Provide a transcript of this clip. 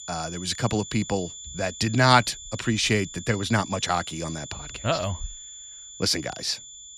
there was a couple of people that did not appreciate that there was not much hockey on that podcast. Uh oh. Listen, guys,